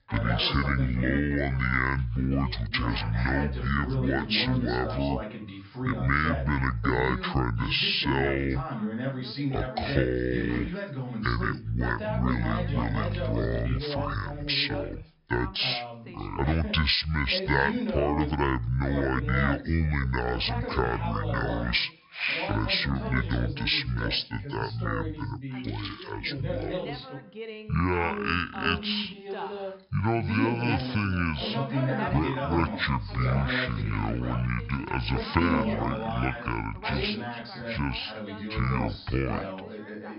That he's hitting low on the end boards, which has no give whatsoever. It may have been a guy trying to sell a call, and it went really, really wrong for him. So that's—I right. don't dismiss that part of it. I have no idea. Only Nazim Kadri knows, but I certainly don't dismiss that that may have been at play as well. Yeah, it, it's—you know—the other thing is retribution. You know, when you do as a fan, right? You look at it just—just just to your point.